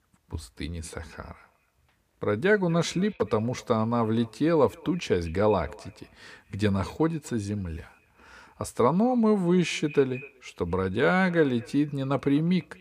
в пустыне Сахара. Бродягу нашли, потому что она влетела в ту часть галактики, где находится Земля. Астрономы высчитали, что бродяга летит не напрямик,